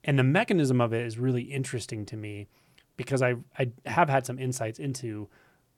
and the mechanism of it is really interesting to me because I I have had some insights into